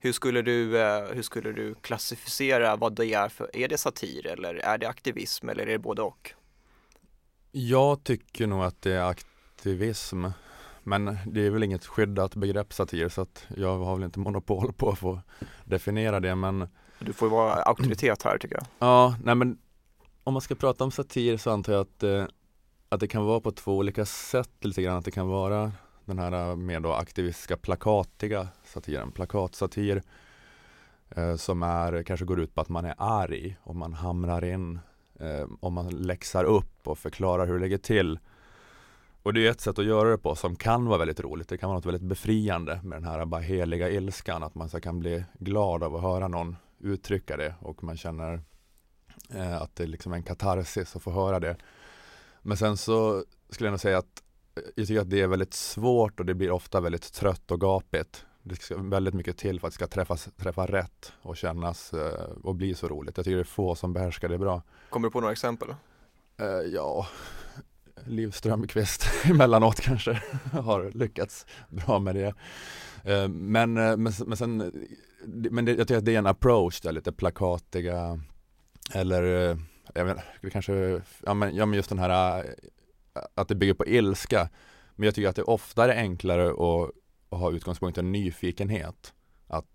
Hur skulle du, eh, hur skulle du klassificera vad det är för, är det satir eller är det aktivism eller är det både och? Jag tycker nog att det är aktivism. Men det är väl inget skyddat begrepp satir så att jag har väl inte monopol på att få definiera det. Men... Du får vara auktoritet här tycker jag. ja, nej, men Om man ska prata om satir så antar jag att, eh, att det kan vara på två olika sätt. lite grann, att Det kan vara den här mer då aktivistiska plakatiga satiren. Plakatsatir eh, som är, kanske går ut på att man är arg och man hamrar in eh, och man läxar upp och förklarar hur det ligger till. Och det är ett sätt att göra det på som kan vara väldigt roligt. Det kan vara något väldigt befriande med den här bara heliga ilskan. Att man så kan bli glad av att höra någon uttrycka det. Och man känner eh, att det är liksom en katarsis att få höra det. Men sen så skulle jag nog säga att jag tycker att det är väldigt svårt och det blir ofta väldigt trött och gapigt. Det ska väldigt mycket till för att det ska träffas, träffa rätt. Och kännas eh, och bli så roligt. Jag tycker det är få som behärskar det bra. Kommer du på några exempel? Eh, ja. Liv emellanåt kanske har lyckats bra med det. Men, men, men, sen, men det, jag tycker att det är en approach där lite plakatiga eller, jag menar, kanske, ja men just den här att det bygger på ilska. Men jag tycker att det ofta är oftare enklare att, att ha utgångspunkten nyfikenhet. Att